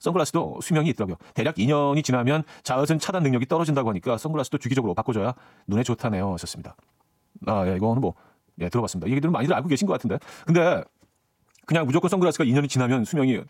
선글라스도 수명이 있더라고요. 대략 2년이 지나면 자외선 차단 능력이 떨어진다고 하니까 선글라스도 주기적으로 바꿔줘야 눈에 좋다네요. 썼습니다. 아예 이거는 뭐예 들어봤습니다. 이 얘기들은 많이들 알고 계신 것 같은데, 근데 그냥 무조건 선글라스가 2년이 지나면 수명이